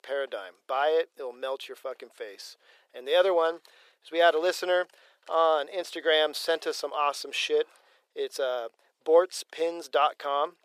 Paradigm. Buy it, it'll melt your fucking face. And the other one is we had a listener on Instagram sent us some awesome shit. It's a. Uh, bortspins.com